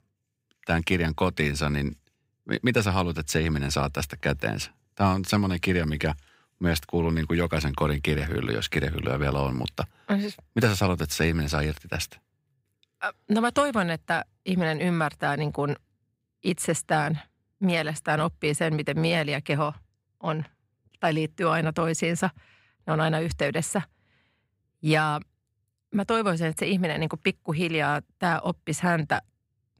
tämän kirjan kotiinsa, niin mitä sä haluat, että se ihminen saa tästä käteensä? Tämä on semmoinen kirja, mikä mielestäni kuuluu niin kuin jokaisen kodin kirjahylly, jos kirjahyllyä vielä on, mutta mitä sä sanot, että se ihminen saa irti tästä? No mä toivon, että ihminen ymmärtää niin kuin itsestään, mielestään, oppii sen, miten mieli ja keho on tai liittyy aina toisiinsa. Ne on aina yhteydessä ja mä toivoisin, että se ihminen niin kuin pikkuhiljaa tämä oppisi häntä